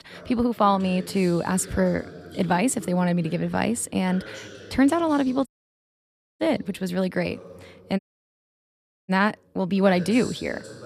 people who follow me to ask for advice if they wanted me to give advice and turns out a lot of people did which was really great and that will be what i do here